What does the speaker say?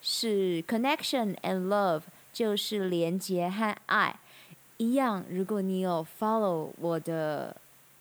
是 connection and love，就是连接和爱。一样，如果你有 follow 我的